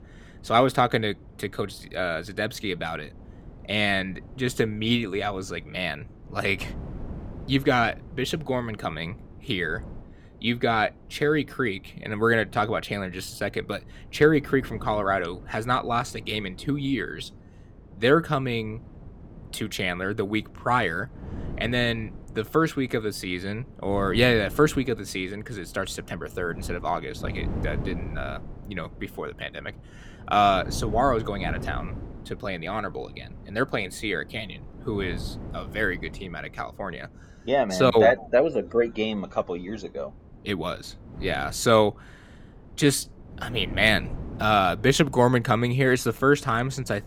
so, I was talking to, to Coach uh, Zadebski about it, and just immediately I was like, man, like you've got Bishop Gorman coming here. You've got Cherry Creek, and we're going to talk about Chandler in just a second. But Cherry Creek from Colorado has not lost a game in two years. They're coming to Chandler the week prior. And then the first week of the season, or yeah, the yeah, first week of the season, because it starts September 3rd instead of August, like it uh, didn't. Uh, you know, before the pandemic, uh, Saguaro is going out of town to play in the Honorable again. And they're playing Sierra Canyon, who is a very good team out of California. Yeah, man. So that, that was a great game a couple years ago. It was. Yeah. So just, I mean, man, uh, Bishop Gorman coming here. It's the first time since I